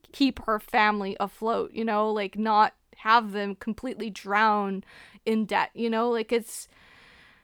keep her family afloat you know like not have them completely drown in debt you know like it's